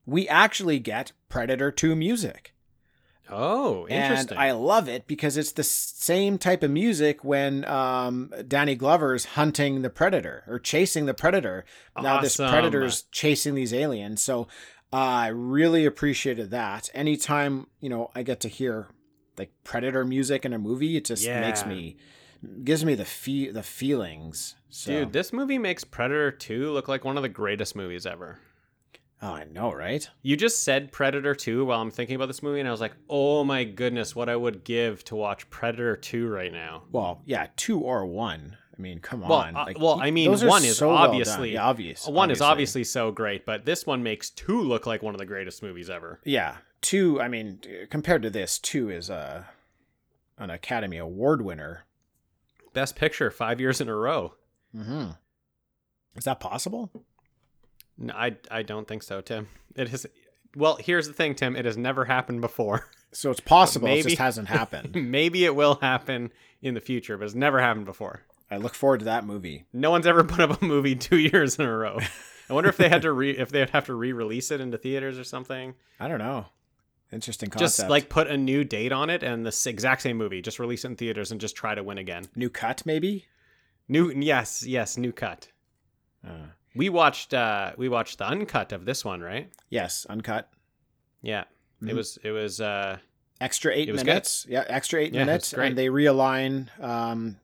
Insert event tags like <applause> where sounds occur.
we actually get predator 2 music oh interesting and i love it because it's the same type of music when um, danny glover's hunting the predator or chasing the predator awesome. now this predator is chasing these aliens so uh, i really appreciated that anytime you know i get to hear like predator music in a movie it just yeah. makes me gives me the fee, the feelings so. dude this movie makes predator 2 look like one of the greatest movies ever oh i know right you just said predator 2 while i'm thinking about this movie and i was like oh my goodness what i would give to watch predator 2 right now well yeah 2 or 1 I mean, come well, on. Uh, like, well, I mean, he, one so is obviously well yeah, obvious, One obviously. is obviously so great, but this one makes two look like one of the greatest movies ever. Yeah, two. I mean, compared to this, two is a uh, an Academy Award winner, Best Picture, five years in a row. Mm-hmm. Is that possible? No, I I don't think so, Tim. It has, Well, here's the thing, Tim. It has never happened before, so it's possible. <laughs> maybe, it just hasn't happened. <laughs> maybe it will happen in the future, but it's never happened before. I look forward to that movie. No one's ever put up a movie two years in a row. I wonder if they had to re, if they'd have to re-release it into theaters or something. I don't know. Interesting concept. Just like put a new date on it and the exact same movie, just release it in theaters and just try to win again. New cut maybe? New, yes, yes, new cut. Uh, we watched, uh we watched the uncut of this one, right? Yes. Uncut. Yeah. Mm-hmm. It was, it was, uh extra eight minutes. Yeah. Extra eight yeah, minutes. And they realign, um,